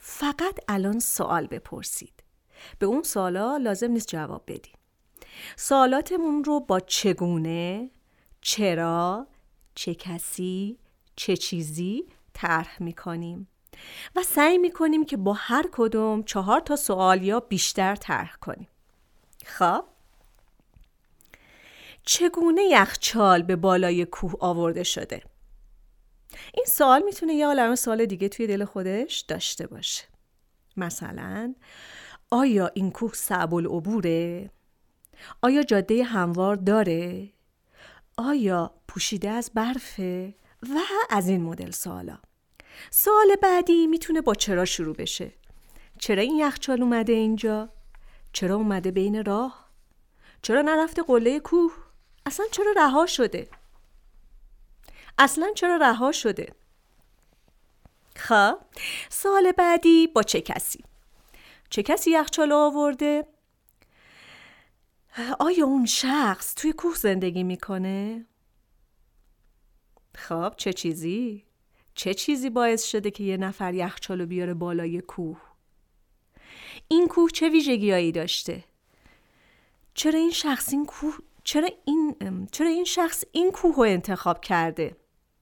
فقط الان سوال بپرسید. به اون سوالا لازم نیست جواب بدید. سوالاتمون رو با چگونه، چرا، چه کسی، چه چیزی طرح می‌کنیم و سعی می‌کنیم که با هر کدوم چهار تا سوال یا بیشتر طرح کنیم. خب چگونه یخچال به بالای کوه آورده شده؟ این سوال میتونه یه عالم سوال دیگه توی دل خودش داشته باشه. مثلا آیا این کوه صعب عبوره؟ آیا جاده هموار داره؟ آیا پوشیده از برف و از این مدل سوالا. سوال بعدی میتونه با چرا شروع بشه؟ چرا این یخچال اومده اینجا؟ چرا اومده بین راه؟ چرا نرفته قله کوه؟ اصلا چرا رها شده؟ اصلا چرا رها شده؟ خب سال بعدی با چه کسی؟ چه کسی یخچال آورده؟ آیا اون شخص توی کوه زندگی میکنه؟ خب چه چیزی؟ چه چیزی باعث شده که یه نفر یخچالو بیاره بالای کوه؟ این کوه چه ویژگیهایی داشته؟ چرا این شخص این کوه چرا این, چرا این شخص این کوه رو انتخاب کرده؟